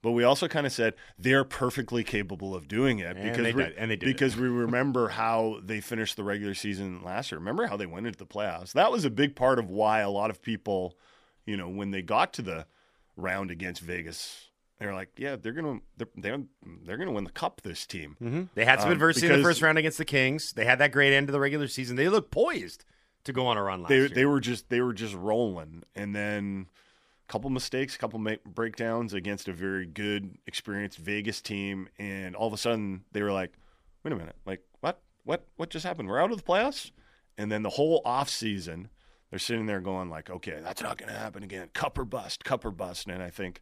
but we also kind of said they're perfectly capable of doing it and because they we, and they did because it. we remember how they finished the regular season last year. Remember how they went into the playoffs? That was a big part of why a lot of people, you know, when they got to the round against Vegas, they were like, "Yeah, they're gonna they they're, they're gonna win the cup." This team, mm-hmm. they had some adversity um, in the first round against the Kings. They had that great end of the regular season. They looked poised to go on a run. Last they year. they were just they were just rolling, and then. Couple mistakes, a couple ma- breakdowns against a very good, experienced Vegas team. And all of a sudden they were like, wait a minute, like, what? What what just happened? We're out of the playoffs? And then the whole offseason, they're sitting there going, like, okay, that's not gonna happen again. Cup or bust, cup or bust. And I think